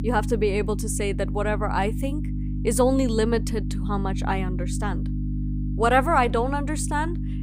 You have to be able to say that whatever I think is only limited to how much I understand. Whatever I don't understand